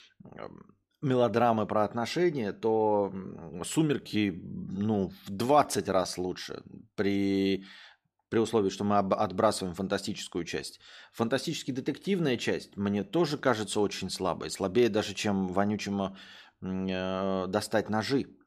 мелодрамы про отношения, то Сумерки ну в 20 раз лучше при при условии, что мы отбрасываем фантастическую часть. Фантастически детективная часть мне тоже кажется очень слабой. Слабее даже, чем вонючему достать ножи.